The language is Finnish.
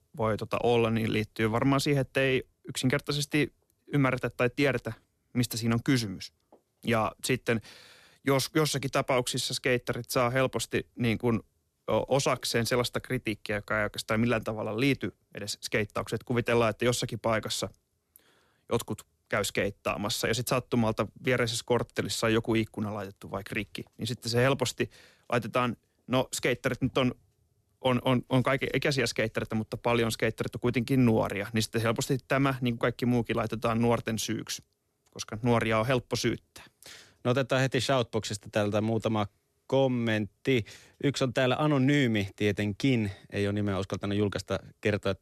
voi tota olla, niin liittyy varmaan siihen, että ei yksinkertaisesti ymmärretä tai tiedetä, mistä siinä on kysymys. Ja sitten jos, jossakin tapauksissa skeittarit saa helposti niin kun, osakseen sellaista kritiikkiä, joka ei oikeastaan millään tavalla liity edes skeittaukseen. Että kuvitellaan, että jossakin paikassa jotkut käy skeittaamassa ja sitten sattumalta viereisessä korttelissa on joku ikkuna laitettu vai rikki. Niin sitten se helposti laitetaan, no skeittarit nyt on on, on, on, kaiken ikäisiä skeittareita, mutta paljon skeittarit on kuitenkin nuoria. Niin sitten helposti tämä, niin kuin kaikki muukin, laitetaan nuorten syyksi koska nuoria on helppo syyttää. No otetaan heti shoutboxista täältä muutama kommentti. Yksi on täällä anonyymi tietenkin, ei ole nimeä uskaltanut julkaista kertoa,